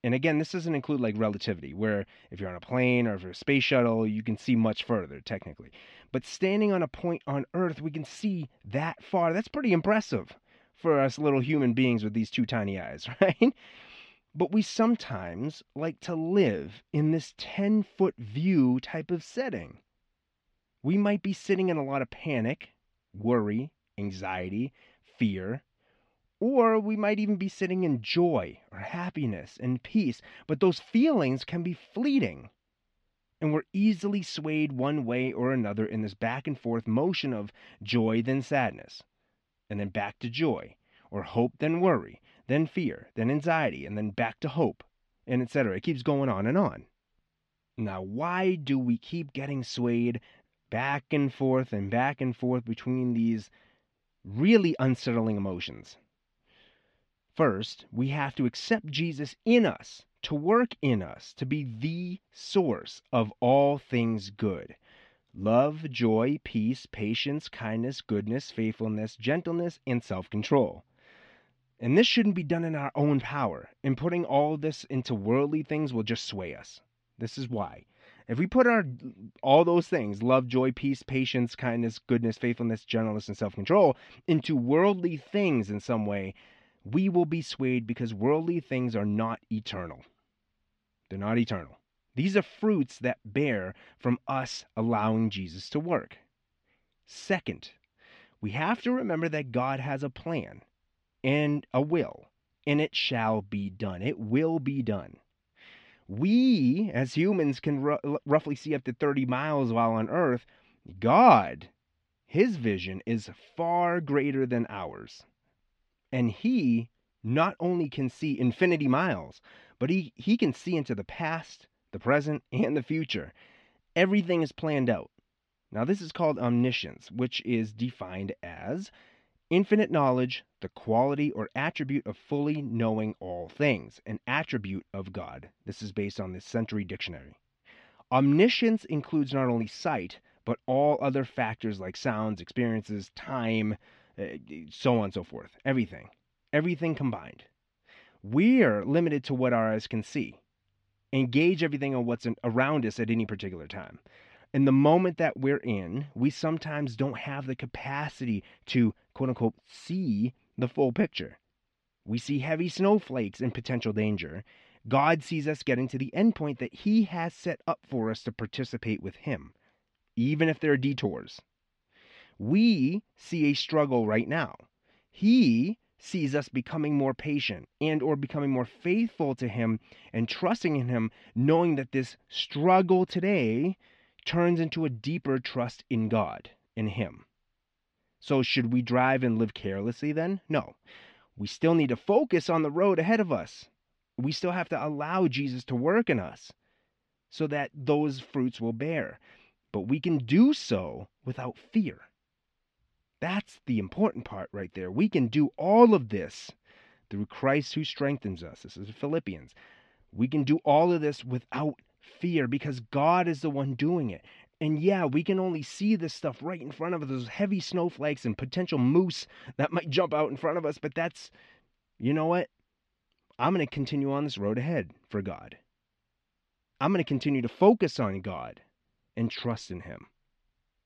And again, this doesn't include like relativity, where if you're on a plane or if you're a space shuttle, you can see much further, technically. But standing on a point on Earth, we can see that far. That's pretty impressive for us little human beings with these two tiny eyes, right? But we sometimes like to live in this 10 foot view type of setting. We might be sitting in a lot of panic, worry, anxiety, fear, or we might even be sitting in joy or happiness and peace, but those feelings can be fleeting. And we're easily swayed one way or another in this back and forth motion of joy then sadness, and then back to joy, or hope then worry, then fear, then anxiety, and then back to hope, and etc. It keeps going on and on. Now, why do we keep getting swayed Back and forth and back and forth between these really unsettling emotions. First, we have to accept Jesus in us to work in us to be the source of all things good love, joy, peace, patience, kindness, goodness, faithfulness, gentleness, and self control. And this shouldn't be done in our own power. And putting all this into worldly things will just sway us. This is why. If we put our, all those things love, joy, peace, patience, kindness, goodness, faithfulness, gentleness, and self control into worldly things in some way, we will be swayed because worldly things are not eternal. They're not eternal. These are fruits that bear from us allowing Jesus to work. Second, we have to remember that God has a plan and a will, and it shall be done, it will be done. We, as humans, can r- roughly see up to 30 miles while on Earth. God, His vision is far greater than ours. And He not only can see infinity miles, but He, he can see into the past, the present, and the future. Everything is planned out. Now, this is called omniscience, which is defined as. Infinite knowledge, the quality or attribute of fully knowing all things, an attribute of God. This is based on the Century Dictionary. Omniscience includes not only sight, but all other factors like sounds, experiences, time, so on and so forth. Everything. Everything combined. We're limited to what our eyes can see, engage everything on what's around us at any particular time. In the moment that we're in, we sometimes don't have the capacity to "quote unquote" see the full picture. We see heavy snowflakes and potential danger. God sees us getting to the end point that He has set up for us to participate with Him, even if there are detours. We see a struggle right now. He sees us becoming more patient and/or becoming more faithful to Him and trusting in Him, knowing that this struggle today turns into a deeper trust in god in him so should we drive and live carelessly then no we still need to focus on the road ahead of us we still have to allow jesus to work in us so that those fruits will bear but we can do so without fear that's the important part right there we can do all of this through christ who strengthens us this is the philippians we can do all of this without Fear because God is the one doing it. And yeah, we can only see this stuff right in front of those heavy snowflakes and potential moose that might jump out in front of us, but that's, you know what? I'm going to continue on this road ahead for God. I'm going to continue to focus on God and trust in Him.